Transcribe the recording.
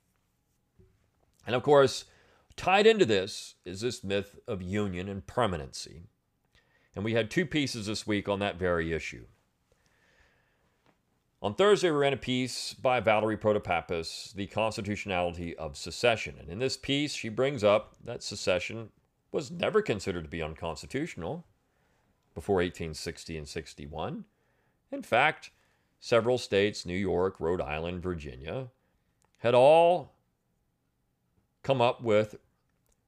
and of course tied into this is this myth of union and permanency and we had two pieces this week on that very issue on thursday we ran a piece by valerie protopapas the constitutionality of secession and in this piece she brings up that secession was never considered to be unconstitutional before 1860 and 61. In fact, several states, New York, Rhode Island, Virginia, had all come up with